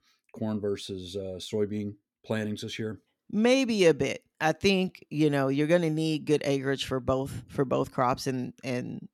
corn versus uh, soybean plantings this year? Maybe a bit i think you know you're going to need good acreage for both for both crops and, and